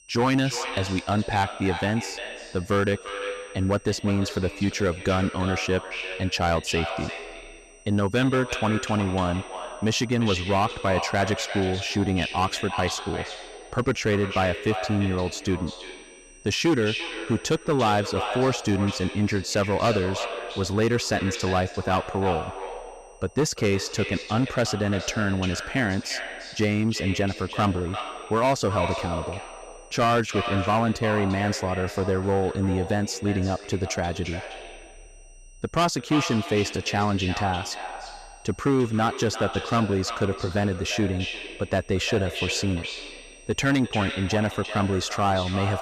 Join us as we unpack the events, the verdict, and what this means for the future of gun ownership and child safety. In November 2021, Michigan was rocked by a tragic school shooting at Oxford High School, perpetrated by a 15 year old student. The shooter, who took the lives of four students and injured several others, was later sentenced to life without parole. But this case took an unprecedented turn when his parents, James and Jennifer Crumbly, were also held accountable. Charged with involuntary manslaughter for their role in the events leading up to the tragedy. The prosecution faced a challenging task to prove not just that the Crumblies could have prevented the shooting, but that they should have foreseen it. The turning point in Jennifer Crumbly's trial may